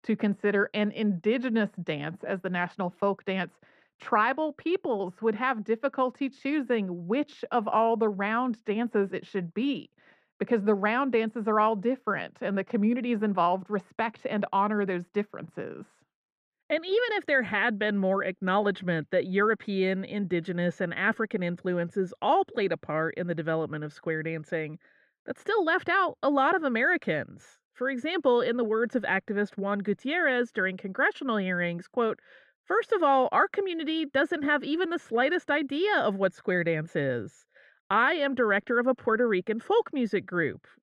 to consider an indigenous dance as the national folk dance, Tribal peoples would have difficulty choosing which of all the round dances it should be, because the round dances are all different, and the communities involved respect and honor those differences. And even if there had been more acknowledgement that European, indigenous, and African influences all played a part in the development of square dancing, that still left out a lot of Americans. For example, in the words of activist Juan Gutierrez during congressional hearings, quote, First of all, our community doesn't have even the slightest idea of what square dance is. I am director of a Puerto Rican folk music group.